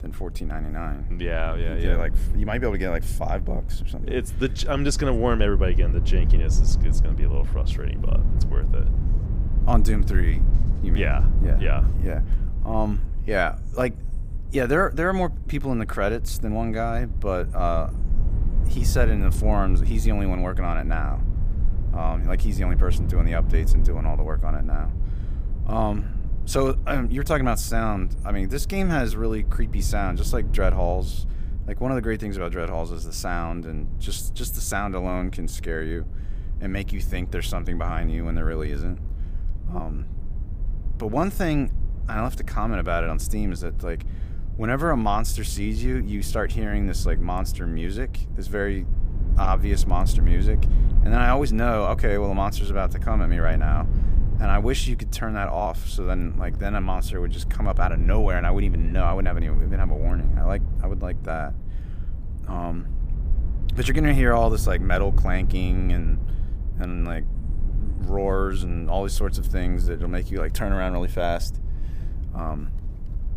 fourteen ninety nine. Yeah, yeah, you yeah. Get like, you might be able to get like five bucks or something. It's the. I'm just gonna warn everybody again: the jankiness is going to be a little frustrating, but it's worth it. On Doom Three, you mean? Yeah, yeah, yeah, yeah, um, yeah, like. Yeah, there, there are more people in the credits than one guy, but uh, he said in the forums he's the only one working on it now. Um, like, he's the only person doing the updates and doing all the work on it now. Um, so, um, you're talking about sound. I mean, this game has really creepy sound, just like Dread Halls. Like, one of the great things about Dread Halls is the sound, and just just the sound alone can scare you and make you think there's something behind you when there really isn't. Um, but one thing, and I'll have to comment about it on Steam, is that, like, Whenever a monster sees you, you start hearing this like monster music, this very obvious monster music, and then I always know, okay, well the monster's about to come at me right now, and I wish you could turn that off so then like then a monster would just come up out of nowhere and I wouldn't even know, I wouldn't have any, even have a warning. I like I would like that, um, but you're gonna hear all this like metal clanking and and like roars and all these sorts of things that will make you like turn around really fast. Um,